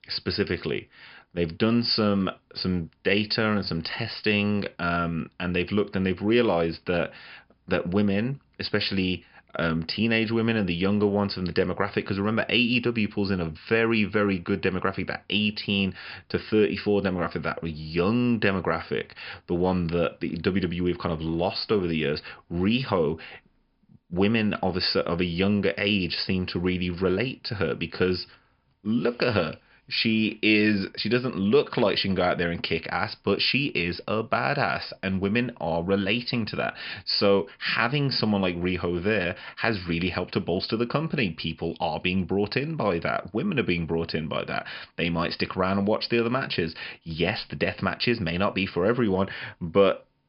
specifically they've done some some data and some testing um, and they've looked and they've realized that that women, especially, um, teenage women and the younger ones from the demographic. Because remember, AEW pulls in a very, very good demographic that 18 to 34 demographic, that young demographic, the one that the WWE have kind of lost over the years. Riho, women of a, of a younger age seem to really relate to her because look at her. She is she doesn't look like she can go out there and kick ass, but she is a badass, and women are relating to that. So having someone like Riho there has really helped to bolster the company. People are being brought in by that. Women are being brought in by that. They might stick around and watch the other matches. Yes, the death matches may not be for everyone, but